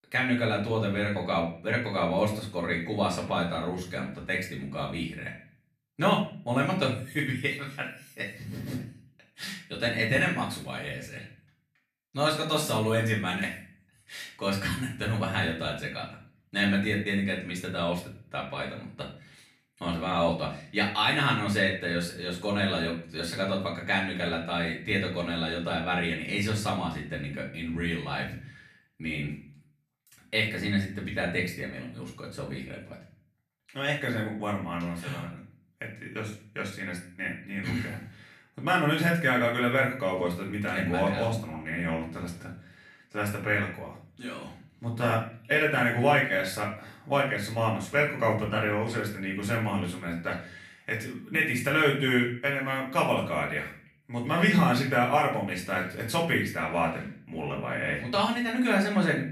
kännykällä tuote verkkokaava, verkkokaava ostoskoriin kuvassa paitaa ruskea, mutta teksti mukaan vihreä. No, molemmat on hyviä väriä. joten etene maksuvaiheeseen. No olisiko tuossa ollut ensimmäinen? koska on vähän jotain tsekata. No en mä tiedä tietenkään, että mistä tämä ostetta tämä paita, mutta on se vähän outoa. Ja ainahan on se, että jos, jos koneella, jos sä katsot vaikka kännykällä tai tietokoneella jotain väriä, niin ei se ole sama sitten niin in real life. Niin ehkä siinä sitten pitää tekstiä mieluummin uskoa, että se on vihreä paita. No ehkä se varmaan on sellainen, että jos, jos siinä sit, niin, niin, lukee. Mut mä en ole nyt hetken aikaa kyllä verkkokaupoista että mitään niin, ostanut, ole. niin ei ollut tällaista tästä pelkoa, Joo. mutta edetään niin vaikeassa, vaikeassa maailmassa. Verkkokauppa tarjoaa useasti niin kuin sen mahdollisuuden, että, että netistä löytyy enemmän kavalkaadia, mutta mä vihaan sitä arvomista, että, että sopiiko tämä vaate mulle vai ei. Mutta onhan niitä nykyään